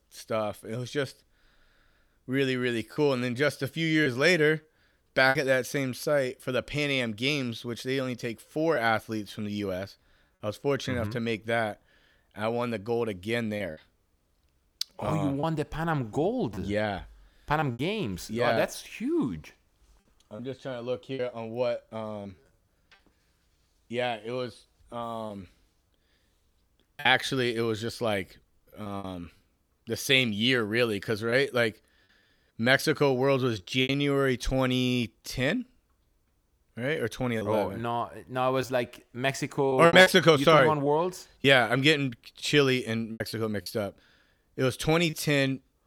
stuff. it was just really, really cool. and then just a few years later, back at that same site for the pan am games, which they only take four athletes from the us, i was fortunate mm-hmm. enough to make that. i won the gold again there. oh, um, you won the pan am gold. yeah, pan am games, yeah, oh, that's huge. i'm just trying to look here on what, um, yeah, it was, um, actually it was just like um the same year really because right like mexico Worlds was january 2010 right or 2011 oh, no no it was like mexico or mexico you sorry one Worlds. yeah i'm getting Chile and mexico mixed up it was 2010